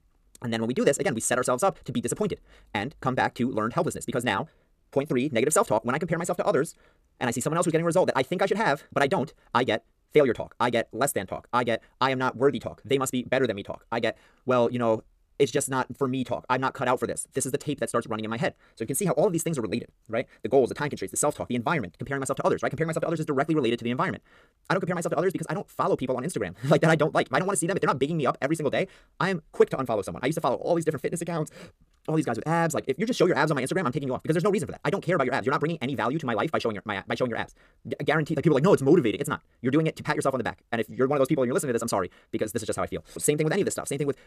And then when we do this, again, we set ourselves up to be disappointed and come back to learned helplessness because now, Point three, negative self talk. When I compare myself to others and I see someone else who's getting a result that I think I should have, but I don't, I get failure talk. I get less than talk. I get I am not worthy talk. They must be better than me talk. I get, well, you know, it's just not for me talk. I'm not cut out for this. This is the tape that starts running in my head. So you can see how all of these things are related right the goals the time constraints the self talk the environment comparing myself to others right comparing myself to others is directly related to the environment i don't compare myself to others because i don't follow people on instagram like that i don't like if i don't want to see them if they're not bigging me up every single day i am quick to unfollow someone i used to follow all these different fitness accounts all these guys with abs, like if you just show your abs on my Instagram, I'm taking you off because there's no reason for that. I don't care about your abs. You're not bringing any value to my life by showing your my by showing your abs. Gu- Guaranteed, like people are like, no, it's motivating. It's not. You're doing it to pat yourself on the back. And if you're one of those people and you're listening to this, I'm sorry because this is just how I feel. Same thing with any of this stuff. Same thing with